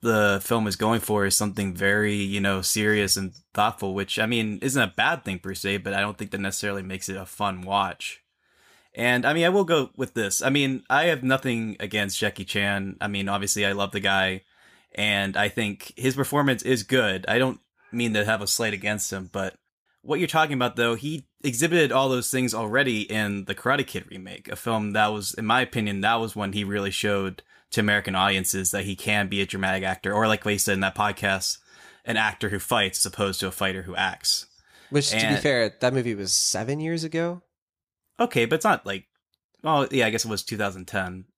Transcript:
the film is going for is something very, you know, serious and thoughtful, which I mean, isn't a bad thing per se, but I don't think that necessarily makes it a fun watch. And I mean, I will go with this. I mean, I have nothing against Jackie Chan. I mean, obviously, I love the guy and I think his performance is good. I don't mean to have a slight against him, but what you're talking about, though, he exhibited all those things already in the Karate Kid remake, a film that was, in my opinion, that was when he really showed to American audiences that he can be a dramatic actor, or, like we said in that podcast, an actor who fights as opposed to a fighter who acts. Which, and, to be fair, that movie was seven years ago. Okay, but it's not like, well, yeah, I guess it was